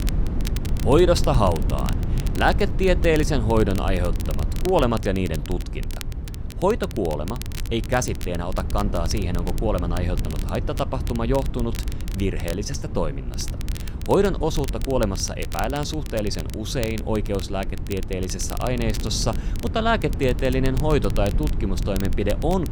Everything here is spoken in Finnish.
Hoidosta hautaan. Lääketieteellisen hoidon aiheuttamat kuolemat ja niiden tutkinta. Hoitokuolema ei käsitteenä ota kantaa siihen, onko kuoleman aiheuttanut haittatapahtuma johtunut virheellisestä toiminnasta. Hoidon osuutta kuolemassa epäillään suhteellisen usein oikeuslääketieteellisessä aineistossa, mutta lääketieteellinen hoito- tai tutkimustoimenpide on